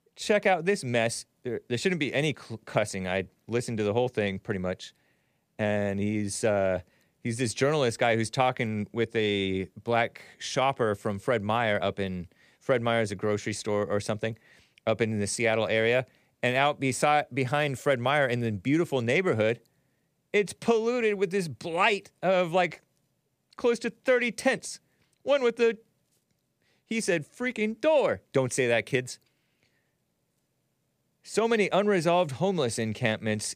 Check out this mess. There, there shouldn't be any cussing. I listened to the whole thing, pretty much. And he's, uh, he's this journalist guy who's talking with a black shopper from Fred Meyer up in... Fred Meyer's a grocery store or something up in the Seattle area. And out besi- behind Fred Meyer in the beautiful neighborhood it's polluted with this blight of like close to 30 tents one with the he said freaking door don't say that kids so many unresolved homeless encampments